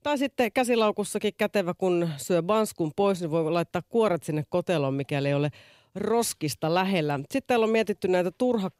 Tai sitten käsilaukussakin kätevä, kun syö banskun pois, niin voi laittaa kuoret sinne koteloon, mikäli ei ole roskista lähellä. Sitten täällä on mietitty näitä